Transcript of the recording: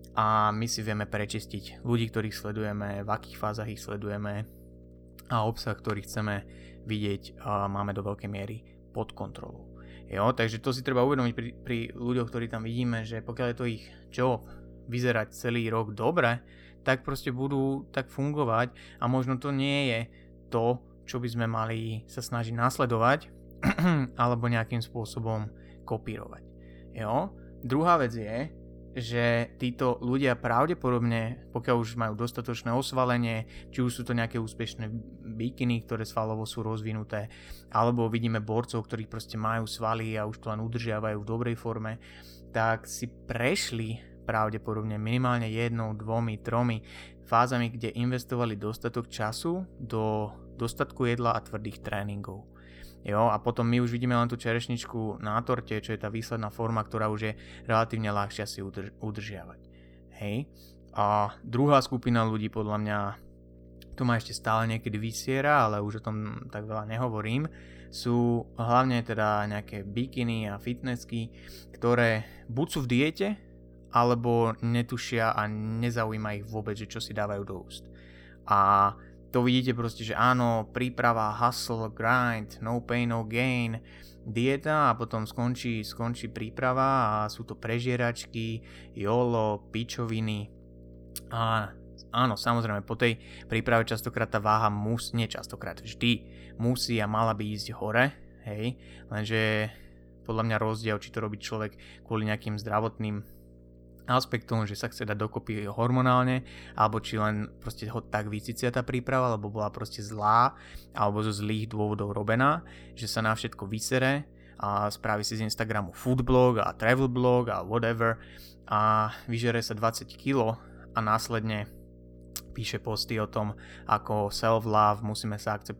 a my si vieme prečistiť ľudí, ktorých sledujeme, v akých fázach ich sledujeme a obsah, ktorý chceme vidieť, máme do veľkej miery pod kontrolou. Jo? Takže to si treba uvedomiť pri, pri ľuďoch, ktorí tam vidíme, že pokiaľ je to ich job vyzerať celý rok dobre, tak proste budú tak fungovať a možno to nie je to, čo by sme mali sa snažiť nasledovať alebo nejakým spôsobom kopírovať. Jo? Druhá vec je, že títo ľudia pravdepodobne, pokiaľ už majú dostatočné osvalenie, či už sú to nejaké úspešné bikiny, ktoré svalovo sú rozvinuté, alebo vidíme borcov, ktorí proste majú svaly a už to len udržiavajú v dobrej forme, tak si prešli pravdepodobne minimálne jednou, dvomi, tromi fázami, kde investovali dostatok času do dostatku jedla a tvrdých tréningov. Jo, a potom my už vidíme len tú čerešničku na torte, čo je tá výsledná forma, ktorá už je relatívne ľahšia si udrž- udržiavať. Hej. A druhá skupina ľudí podľa mňa, tu ma ešte stále niekedy vysiera, ale už o tom tak veľa nehovorím, sú hlavne teda nejaké bikiny a fitnessky, ktoré buď sú v diete, alebo netušia a nezaujíma ich vôbec, že čo si dávajú do úst. A to vidíte proste, že áno, príprava, hustle, grind, no pain, no gain, dieta a potom skončí, skončí príprava a sú to prežieračky, jolo, pičoviny. A áno, samozrejme, po tej príprave častokrát tá váha musí, nie častokrát, vždy musí a mala by ísť hore, hej, lenže podľa mňa rozdiel, či to robí človek kvôli nejakým zdravotným aspektom, že sa chce dať dokopy hormonálne, alebo či len proste ho tak vysícia tá príprava, alebo bola proste zlá, alebo zo zlých dôvodov robená, že sa na všetko vysere a spraví si z Instagramu food blog a travel blog a whatever a vyžere sa 20 kg a následne píše posty o tom, ako self love, musíme sa